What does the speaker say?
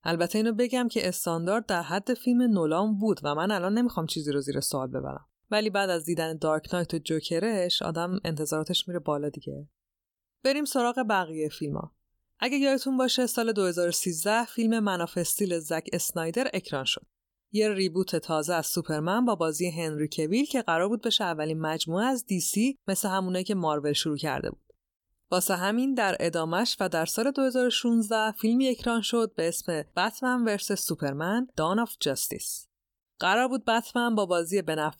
البته اینو بگم که استاندارد در حد فیلم نولان بود و من الان نمیخوام چیزی رو زیر سوال ببرم. ولی بعد از دیدن دارک نایت و جوکرش آدم انتظاراتش میره بالا دیگه بریم سراغ بقیه فیلم اگه یادتون باشه سال 2013 فیلم منافستیل زک اسنایدر اکران شد یه ریبوت تازه از سوپرمن با بازی هنری کویل که, که قرار بود بشه اولین مجموعه از دیسی مثل همونایی که مارول شروع کرده بود واسه همین در ادامش و در سال 2016 فیلمی اکران شد به اسم بتمن ورس سوپرمن دان آف جاستیس. قرار بود بتمن با بازی